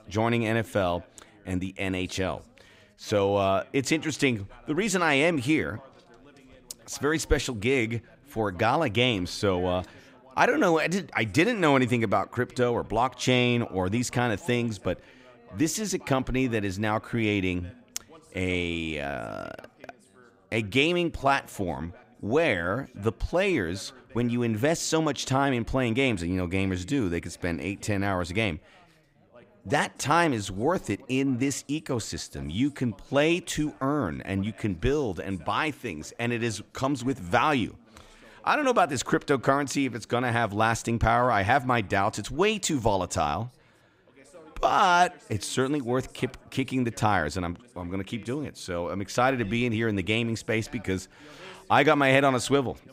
joining nfl and the nhl so uh, it's interesting the reason i am here it's a very special gig for gala games so uh, i don't know I, did, I didn't know anything about crypto or blockchain or these kind of things but this is a company that is now creating a, uh, a gaming platform where the players, when you invest so much time in playing games, and you know, gamers do, they could spend eight, 10 hours a game. That time is worth it in this ecosystem. You can play to earn, and you can build and buy things, and it is, comes with value. I don't know about this cryptocurrency if it's going to have lasting power. I have my doubts. It's way too volatile. But it's certainly worth k- kicking the tires, and I'm I'm going to keep doing it. So I'm excited to be in here in the gaming space because I got my head on a swivel.